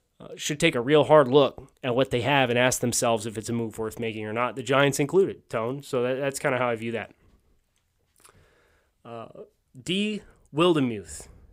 uh, should take a real hard look at what they have and ask themselves if it's a move worth making or not, the Giants included, Tone. So that, that's kind of how I view that. Uh, D. Wildemuth,